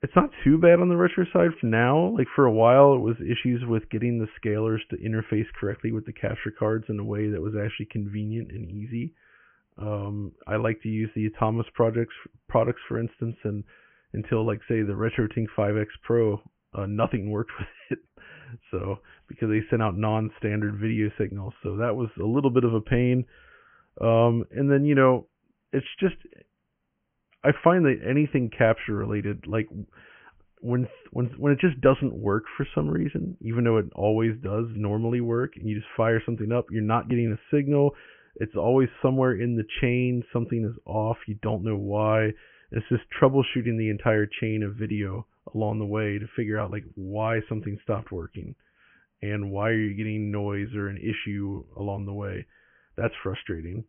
It's not too bad on the retro side now like for a while it was issues with getting the scalers to interface correctly with the capture cards in a way that was actually convenient and easy um, i like to use the atomos projects products for instance and until like say the retro tink 5x pro uh, nothing worked with it so because they sent out non-standard video signals so that was a little bit of a pain um and then you know it's just I find that anything capture related, like when th- when it just doesn't work for some reason, even though it always does normally work and you just fire something up, you're not getting a signal. It's always somewhere in the chain. Something is off. You don't know why. And it's just troubleshooting the entire chain of video along the way to figure out like why something stopped working and why are you getting noise or an issue along the way? That's frustrating.